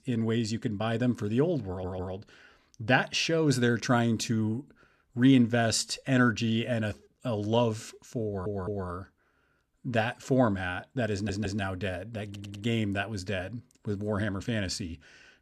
in ways you can buy them for the old world. That shows they're trying to reinvest energy and a, a love for that format that is now dead, that game that was dead with Warhammer Fantasy.